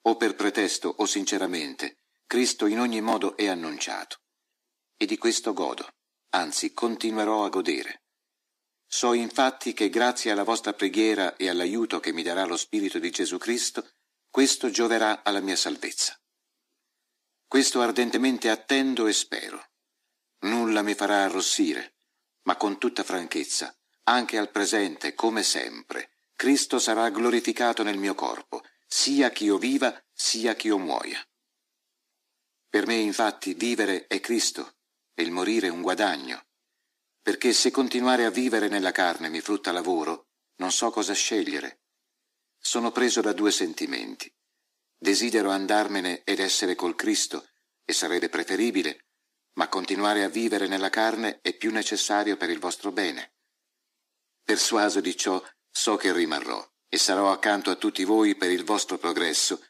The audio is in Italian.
o per pretesto o sinceramente, Cristo in ogni modo è annunciato. E di questo godo anzi continuerò a godere. So infatti che grazie alla vostra preghiera e all'aiuto che mi darà lo Spirito di Gesù Cristo, questo gioverà alla mia salvezza. Questo ardentemente attendo e spero. Nulla mi farà arrossire, ma con tutta franchezza, anche al presente, come sempre, Cristo sarà glorificato nel mio corpo, sia che io viva, sia che io muoia. Per me infatti vivere è Cristo e il morire è un guadagno, perché se continuare a vivere nella carne mi frutta lavoro, non so cosa scegliere. Sono preso da due sentimenti. Desidero andarmene ed essere col Cristo, e sarebbe preferibile, ma continuare a vivere nella carne è più necessario per il vostro bene. Persuaso di ciò, so che rimarrò, e sarò accanto a tutti voi per il vostro progresso